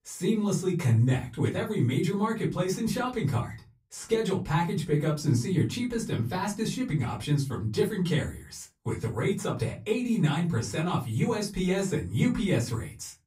seamlessly connect with every major marketplace and shopping cart. Schedule package pickups and see your cheapest and fastest shipping options from different carriers with rates up to 89% off USPS and UPS rates.